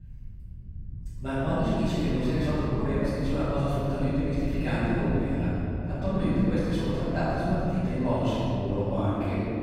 Ma quando si dice che non si è risolto il problema si dice una cosa assolutamente mistificante. Non vera. Attualmente queste sono trattate e smaltite in modo sicuro. O anche.